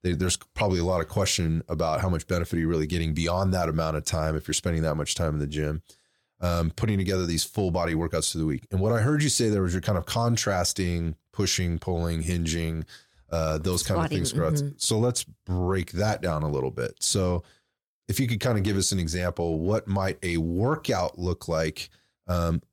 They, there's probably a lot of question about how much benefit you're really getting beyond that amount of time if you're spending that much time in the gym. Um, putting together these full body workouts through the week, and what I heard you say there was you kind of contrasting pushing, pulling, hinging, uh, those Squatting, kind of things. Mm-hmm. So let's break that down a little bit. So if you could kind of give us an example, what might a workout look like? Um,